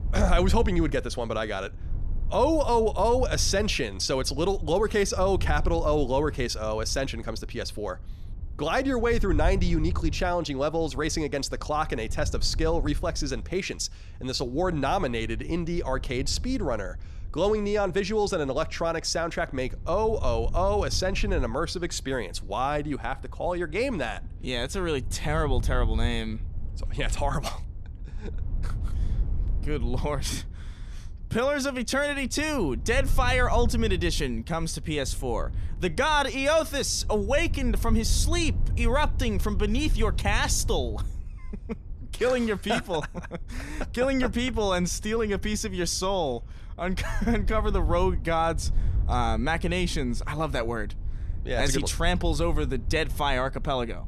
I was hoping you would get this one, but I got it. O O O Ascension. So it's little lowercase o, capital O, lowercase o. Ascension comes to PS4. Glide your way through ninety uniquely challenging levels, racing against the clock in a test of skill, reflexes, and patience in this award-nominated indie arcade speedrunner. Glowing neon visuals and an electronic soundtrack make OOO Ascension an immersive experience. Why do you have to call your game that? Yeah, it's a really terrible, terrible name. It's, yeah, it's horrible. Good lord. Pillars of Eternity 2 Deadfire Ultimate Edition comes to PS4. The god Eothus awakened from his sleep, erupting from beneath your castle. Killing your people. Killing your people and stealing a piece of your soul. Unco- uncover the rogue god's uh, machinations. I love that word. Yeah, As he tramples one. over the Dead Fi Archipelago.